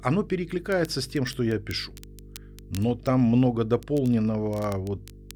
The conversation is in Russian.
оно перекликается с тем, что я пишу. Но там много дополненного, вот